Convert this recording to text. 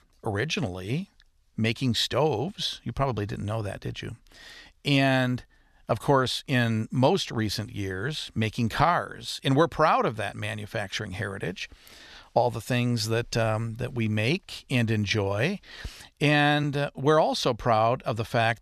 originally making stoves. You probably didn't know that, did you? And of course, in most recent years, making cars. And we're proud of that manufacturing heritage. All the things that, um, that we make and enjoy. And uh, we're also proud of the fact